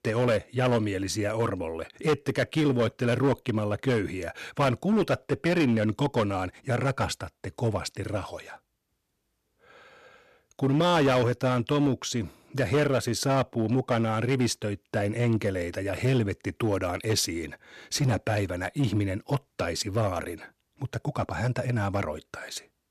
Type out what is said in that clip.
ole jalomielisiä ormolle, ettekä kilvoittele ruokkimalla köyhiä, vaan kulutatte perinnön kokonaan ja rakastatte kovasti rahoja. Kun maa jauhetaan tomuksi ja herrasi saapuu mukanaan rivistöittäin enkeleitä ja helvetti tuodaan esiin, sinä päivänä ihminen ottaisi vaarin, mutta kukapa häntä enää varoittaisi?